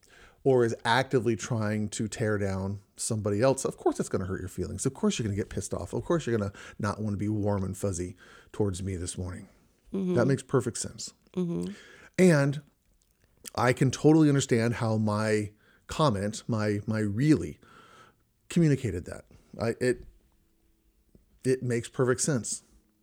or is actively trying to tear down somebody else, of course that's gonna hurt your feelings. Of course you're gonna get pissed off. Of course you're gonna not wanna be warm and fuzzy towards me this morning. Mm-hmm. That makes perfect sense. Mm-hmm. And I can totally understand how my comment, my my really, communicated that. I it it makes perfect sense.